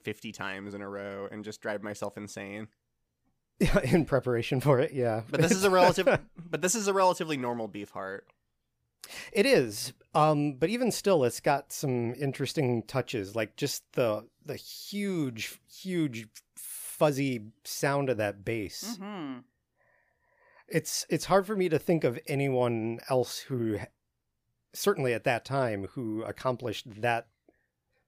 50 times in a row and just drive myself insane. in preparation for it, yeah. But this is a relative but this is a relatively normal Beefheart it is um, but even still it's got some interesting touches like just the the huge huge fuzzy sound of that bass mm-hmm. it's it's hard for me to think of anyone else who certainly at that time who accomplished that